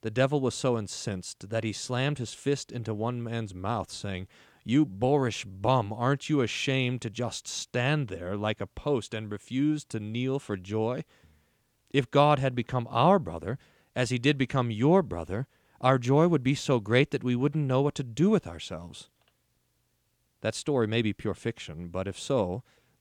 The devil was so incensed that he slammed his fist into one man's mouth, saying, "You boorish bum, aren't you ashamed to just stand there like a post and refuse to kneel for joy? If God had become our brother, as he did become your brother, our joy would be so great that we wouldn't know what to do with ourselves. That story may be pure fiction, but if so,